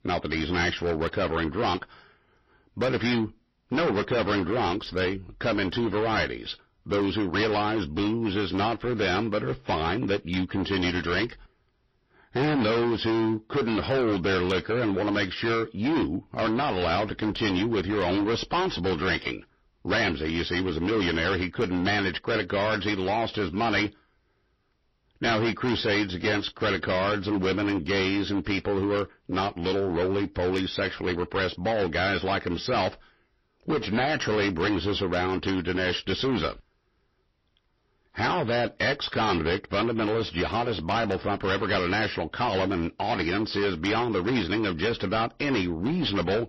not that he's an actual recovering drunk. but if you know recovering drunks they come in two varieties. Those who realize booze is not for them, but are fine that you continue to drink, and those who couldn't hold their liquor and want to make sure you are not allowed to continue with your own responsible drinking. Ramsay, you see, was a millionaire. He couldn't manage credit cards. He lost his money. Now he crusades against credit cards and women and gays and people who are not little roly-poly, sexually repressed, bald guys like himself. Which naturally brings us around to Dinesh D'Souza. How that ex convict, fundamentalist, jihadist Bible thumper ever got a national column and audience is beyond the reasoning of just about any reasonable